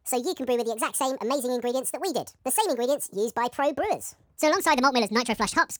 so you can brew with the exact same amazing ingredients that we did. The same ingredients used by pro brewers. So alongside the malt miller's nitro-flushed hops,